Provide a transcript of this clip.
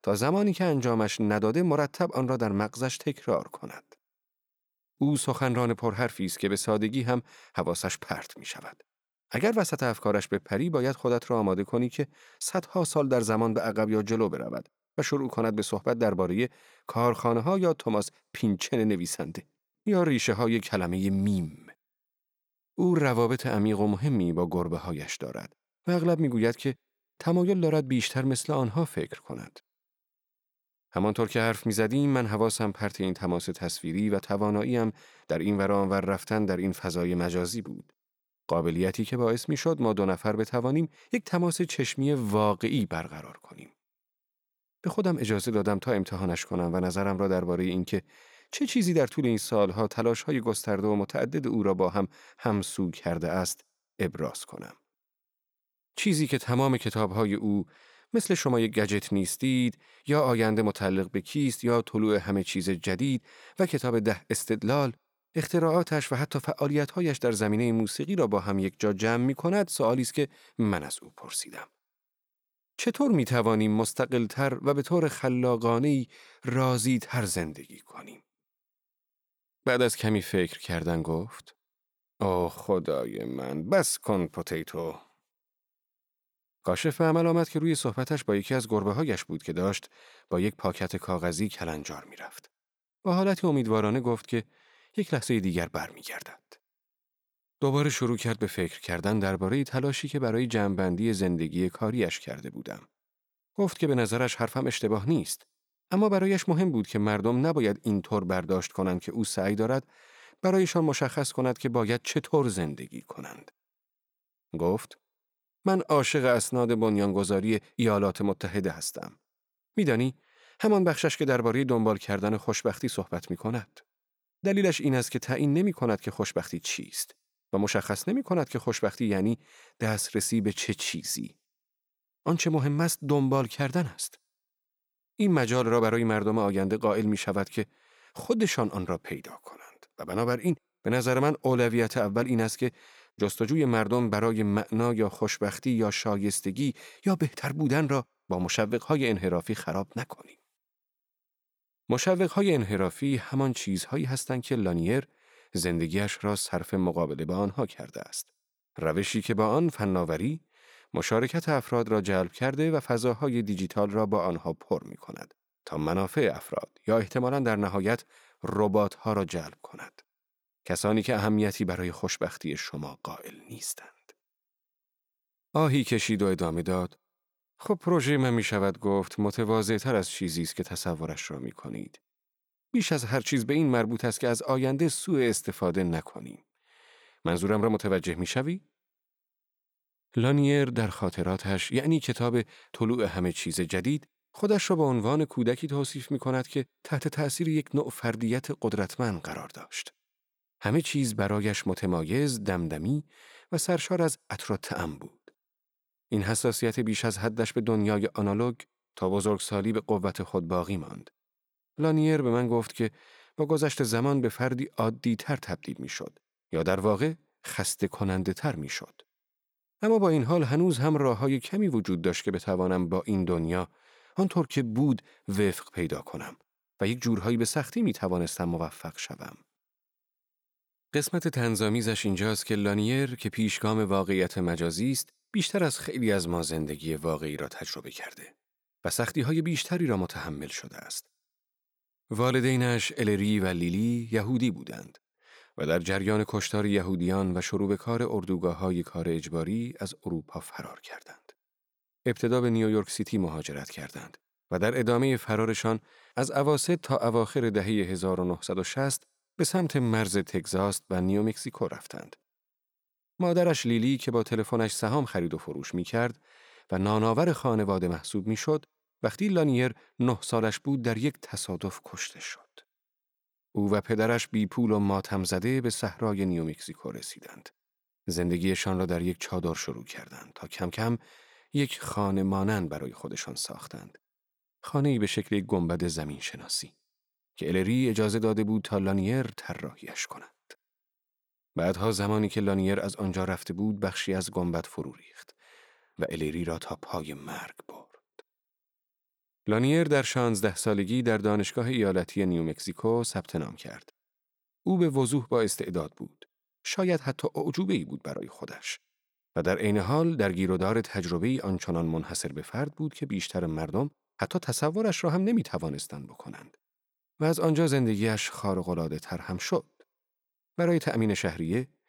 تا زمانی که انجامش نداده مرتب آن را در مغزش تکرار کند. او سخنران پرحرفی است که به سادگی هم حواسش پرت می شود. اگر وسط افکارش به پری باید خودت را آماده کنی که صدها سال در زمان به عقب یا جلو برود و شروع کند به صحبت درباره کارخانه ها یا توماس پینچن نویسنده. یا ریشه های کلمه میم. او روابط عمیق و مهمی با گربه هایش دارد و اغلب می گوید که تمایل دارد بیشتر مثل آنها فکر کند. همانطور که حرف میزدیم من حواسم پرت این تماس تصویری و تواناییم در این وران و رفتن در این فضای مجازی بود. قابلیتی که باعث می شد ما دو نفر بتوانیم یک تماس چشمی واقعی برقرار کنیم. به خودم اجازه دادم تا امتحانش کنم و نظرم را درباره اینکه چه چیزی در طول این سالها تلاش های گسترده و متعدد او را با هم همسو کرده است ابراز کنم. چیزی که تمام کتاب های او مثل شما یک گجت نیستید یا آینده متعلق به کیست یا طلوع همه چیز جدید و کتاب ده استدلال اختراعاتش و حتی فعالیت در زمینه موسیقی را با هم یک جا جمع می کند سوالی است که من از او پرسیدم. چطور می مستقلتر و به طور خلاقانه راضی زندگی کنیم؟ بعد از کمی فکر کردن گفت او oh, خدای من بس کن پوتیتو کاشف به آمد که روی صحبتش با یکی از گربه هایش بود که داشت با یک پاکت کاغذی کلنجار می رفت. با حالت امیدوارانه گفت که یک لحظه دیگر بر می گردند. دوباره شروع کرد به فکر کردن درباره تلاشی که برای جنبندی زندگی کاریش کرده بودم. گفت که به نظرش حرفم اشتباه نیست. اما برایش مهم بود که مردم نباید این طور برداشت کنند که او سعی دارد برایشان مشخص کند که باید چطور زندگی کنند. گفت من عاشق اسناد بنیانگذاری ایالات متحده هستم. میدانی همان بخشش که درباره دنبال کردن خوشبختی صحبت می کند. دلیلش این است که تعیین نمی کند که خوشبختی چیست و مشخص نمی کند که خوشبختی یعنی دسترسی به چه چیزی. آنچه مهم است دنبال کردن است. این مجال را برای مردم آینده قائل می شود که خودشان آن را پیدا کنند و بنابراین به نظر من اولویت اول این است که جستجوی مردم برای معنا یا خوشبختی یا شایستگی یا بهتر بودن را با مشوقهای انحرافی خراب نکنیم. مشوقهای انحرافی همان چیزهایی هستند که لانیر زندگیش را صرف مقابله با آنها کرده است. روشی که با آن فناوری، مشارکت افراد را جلب کرده و فضاهای دیجیتال را با آنها پر می کند تا منافع افراد یا احتمالا در نهایت ربات ها را جلب کند. کسانی که اهمیتی برای خوشبختی شما قائل نیستند. آهی کشید و ادامه داد. خب پروژه من می شود گفت متوازه تر از چیزی است که تصورش را می کنید. بیش از هر چیز به این مربوط است که از آینده سوء استفاده نکنیم. منظورم را متوجه می شوی؟ لانیر در خاطراتش یعنی کتاب طلوع همه چیز جدید خودش را به عنوان کودکی توصیف می کند که تحت تأثیر یک نوع فردیت قدرتمند قرار داشت. همه چیز برایش متمایز، دمدمی و سرشار از عطر بود. این حساسیت بیش از حدش به دنیای آنالوگ تا بزرگسالی به قوت خود باقی ماند. لانیر به من گفت که با گذشت زمان به فردی عادی تر تبدیل می شد یا در واقع خسته کننده تر می اما با این حال هنوز هم راه های کمی وجود داشت که بتوانم با این دنیا آنطور که بود وفق پیدا کنم و یک جورهایی به سختی می توانستم موفق شوم. قسمت تنظامیزش اینجاست که لانیر که پیشگام واقعیت مجازی است بیشتر از خیلی از ما زندگی واقعی را تجربه کرده و سختی های بیشتری را متحمل شده است. والدینش الری و لیلی یهودی بودند. و در جریان کشتار یهودیان و شروع کار اردوگاه های کار اجباری از اروپا فرار کردند. ابتدا به نیویورک سیتی مهاجرت کردند و در ادامه فرارشان از اواسط تا اواخر دهه 1960 به سمت مرز تگزاس و نیومکسیکو رفتند. مادرش لیلی که با تلفنش سهام خرید و فروش می کرد و ناناور خانواده محسوب می شد وقتی لانیر نه سالش بود در یک تصادف کشته شد. او و پدرش بی پول و ماتم زده به صحرای نیومکزیکو رسیدند. زندگیشان را در یک چادر شروع کردند تا کم کم یک خانه مانند برای خودشان ساختند. خانه ای به شکل یک گنبد زمین شناسی که الری اجازه داده بود تا لانیر طراحیش کند. بعدها زمانی که لانیر از آنجا رفته بود بخشی از گنبد فرو ریخت و الری را تا پای مرگ برد. لانیر در 16 سالگی در دانشگاه ایالتی نیومکزیکو ثبت نام کرد. او به وضوح با استعداد بود. شاید حتی عجوبه ای بود برای خودش. و در عین حال در ودار تجربه آنچنان منحصر به فرد بود که بیشتر مردم حتی تصورش را هم نمی توانستند بکنند. و از آنجا زندگیش خارقلاده هم شد. برای تأمین شهریه،